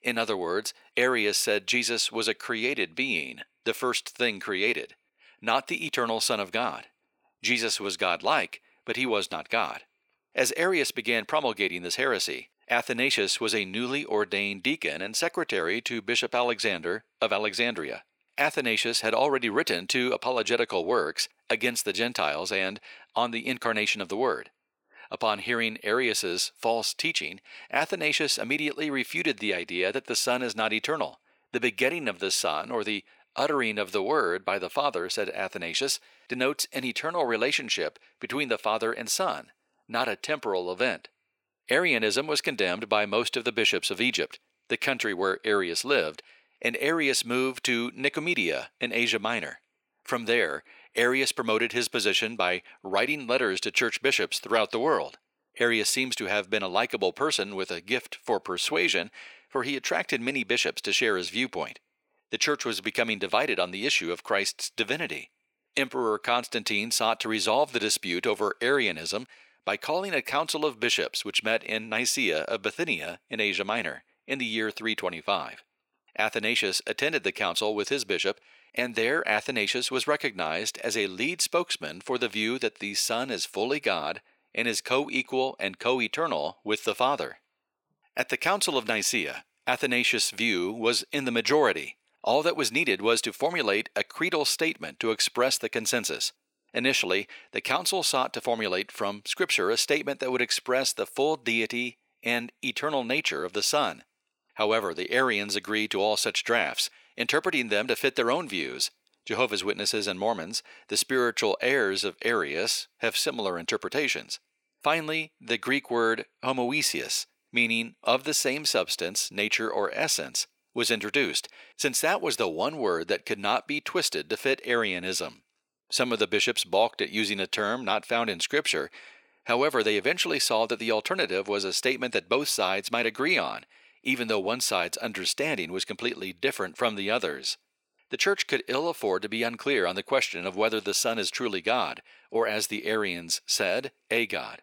In other words, Arius said Jesus was a created being, the first thing created, not the eternal Son of God. Jesus was God like, but he was not God. As Arius began promulgating this heresy, Athanasius was a newly ordained deacon and secretary to Bishop Alexander of Alexandria. Athanasius had already written two apologetical works, Against the Gentiles and On the Incarnation of the Word. Upon hearing Arius's false teaching, Athanasius immediately refuted the idea that the Son is not eternal. The begetting of the Son, or the uttering of the Word by the Father, said Athanasius, denotes an eternal relationship between the Father and Son, not a temporal event. Arianism was condemned by most of the bishops of Egypt, the country where Arius lived, and Arius moved to Nicomedia in Asia Minor. From there, Arius promoted his position by writing letters to church bishops throughout the world. Arius seems to have been a likable person with a gift for persuasion, for he attracted many bishops to share his viewpoint. The church was becoming divided on the issue of Christ's divinity. Emperor Constantine sought to resolve the dispute over Arianism. By calling a council of bishops which met in Nicaea of Bithynia in Asia Minor in the year 325. Athanasius attended the council with his bishop, and there Athanasius was recognized as a lead spokesman for the view that the Son is fully God and is co equal and co eternal with the Father. At the Council of Nicaea, Athanasius' view was in the majority. All that was needed was to formulate a creedal statement to express the consensus. Initially, the Council sought to formulate from Scripture a statement that would express the full deity and eternal nature of the Son. However, the Arians agreed to all such drafts, interpreting them to fit their own views. Jehovah's Witnesses and Mormons, the spiritual heirs of Arius, have similar interpretations. Finally, the Greek word homoecias, meaning of the same substance, nature, or essence, was introduced, since that was the one word that could not be twisted to fit Arianism. Some of the bishops balked at using a term not found in Scripture. However, they eventually saw that the alternative was a statement that both sides might agree on, even though one side's understanding was completely different from the other's. The Church could ill afford to be unclear on the question of whether the Son is truly God, or, as the Arians said, a God.